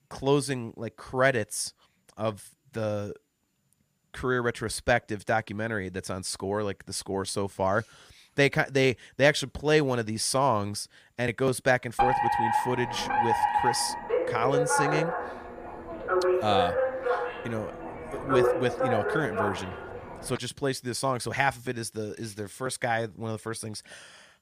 closing like credits of the career retrospective documentary that's on score, like the score so far, they, they, they actually play one of these songs and it goes back and forth between footage with Chris Collins singing, uh, you know, with with you know a current version so it just plays the song so half of it is the is their first guy one of the first things